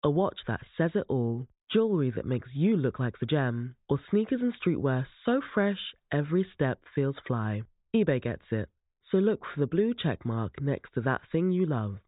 a watch that says it all, jewelry that makes you look like the gem, or sneakers and streetwear so fresh every step feels fly. eBay gets it. So look for the blue check mark next to that thing you love.